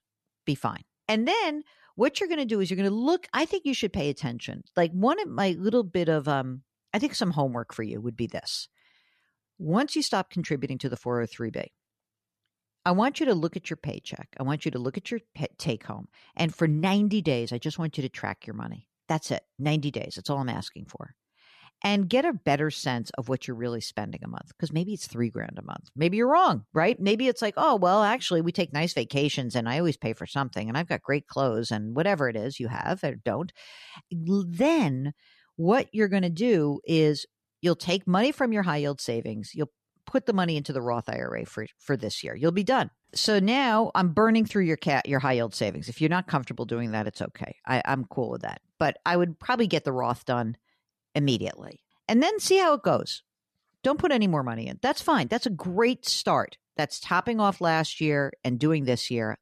Be fine. And then what you're going to do is you're going to look i think you should pay attention like one of my little bit of um, i think some homework for you would be this once you stop contributing to the 403b i want you to look at your paycheck i want you to look at your take home and for 90 days i just want you to track your money that's it 90 days that's all i'm asking for and get a better sense of what you're really spending a month. Because maybe it's three grand a month. Maybe you're wrong, right? Maybe it's like, oh, well, actually, we take nice vacations and I always pay for something and I've got great clothes and whatever it is you have or don't. Then what you're gonna do is you'll take money from your high yield savings, you'll put the money into the Roth IRA for for this year. You'll be done. So now I'm burning through your cat your high yield savings. If you're not comfortable doing that, it's okay. I, I'm cool with that. But I would probably get the Roth done. Immediately, and then see how it goes. Don't put any more money in. That's fine. That's a great start. That's topping off last year and doing this year.